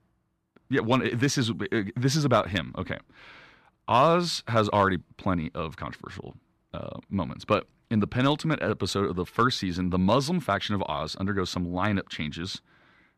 yeah one this is this is about him okay Oz has already plenty of controversial uh, moments but in the penultimate episode of the first season the muslim faction of oz undergoes some lineup changes